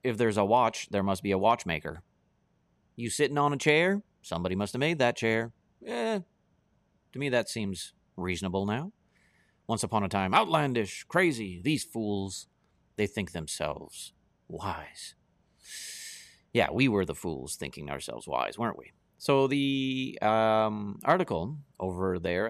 If there's a watch, there must be a watchmaker. You sitting on a chair, somebody must have made that chair. Eh. To me, that seems reasonable now. Once upon a time, outlandish, crazy, these fools, they think themselves wise. Yeah, we were the fools thinking ourselves wise, weren't we? So the um, article over there